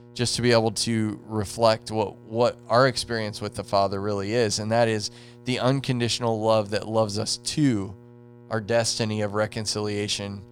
just to be able to reflect what what our experience with the father really is and that is the unconditional love that loves us too our destiny of reconciliation